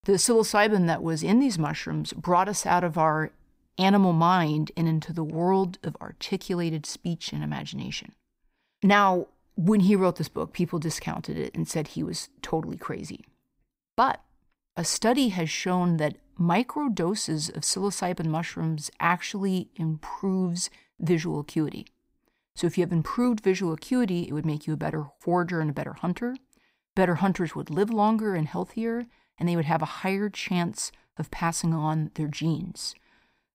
The psilocybin that was in these mushrooms brought us out of our animal mind and into the world of articulated speech and imagination. Now when he wrote this book people discounted it and said he was totally crazy but a study has shown that micro doses of psilocybin mushrooms actually improves visual acuity so if you have improved visual acuity it would make you a better forger and a better hunter better hunters would live longer and healthier and they would have a higher chance of passing on their genes